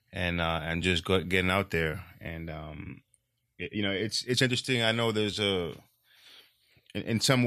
and uh, and just go, getting out there and um, it, you know it's it's interesting i know there's a in some